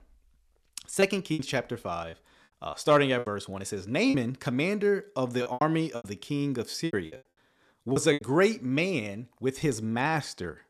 Second Kings chapter 5, uh, starting at verse 1, it says, Naaman, commander of the army of the king of Syria, was a great man with his master